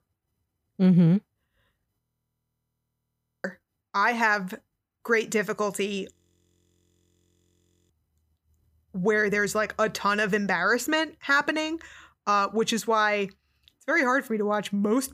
Mm-hmm. I have great difficulty where there's like a ton of embarrassment happening, uh, which is why it's very hard for me to watch most